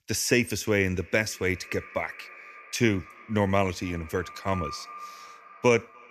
the safest way and the best way to get back to normality and inverted commas. But